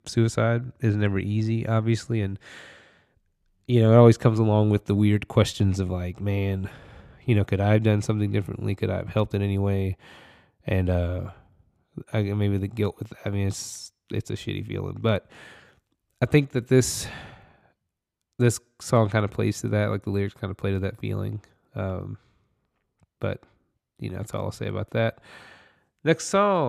suicide is never easy, obviously, and you know it always comes along with the weird questions of like man you know could i have done something differently could i have helped in any way and uh maybe the guilt with that. i mean it's it's a shitty feeling but i think that this this song kind of plays to that like the lyrics kind of play to that feeling um but you know that's all i'll say about that next